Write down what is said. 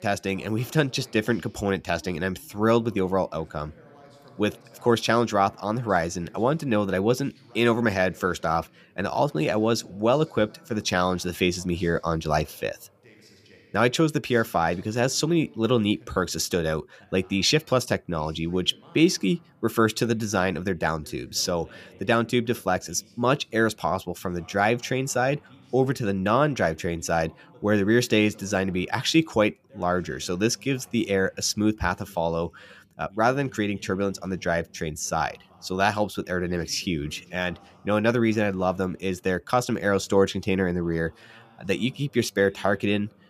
testing and we've done just different component testing and I'm thrilled with the overall outcome. With of course challenge drop on the horizon, I wanted to know that I wasn't in over my head first off and ultimately I was well equipped for the challenge that faces me here on July 5th. Now I chose the PR5 because it has so many little neat perks that stood out like the Shift plus technology, which basically refers to the design of their down tubes. So the down tube deflects as much air as possible from the drivetrain side, over to the non-drivetrain side where the rear stay is designed to be actually quite larger. So this gives the air a smooth path to follow uh, rather than creating turbulence on the drivetrain side. So that helps with aerodynamics huge. And, you know, another reason I love them is their custom aero storage container in the rear uh, that you keep your spare target in